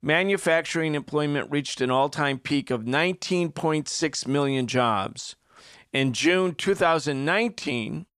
manufacturing employment reached an all-time peak of 19.6 million jobs in june